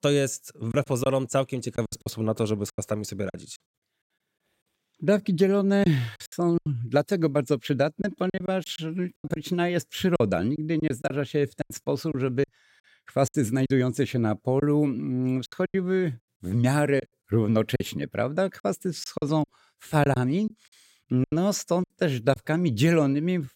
to jest w repozorom całkiem ciekawy sposób na to, żeby z chwastami sobie radzić? Dawki dzielone są dlatego bardzo przydatne, ponieważ kaprycina jest przyroda. Nigdy nie zdarza się w ten sposób, żeby chwasty znajdujące się na polu wschodziły w miarę równocześnie, prawda? Kwasty schodzą falami. No stąd też dawkami dzielonymi w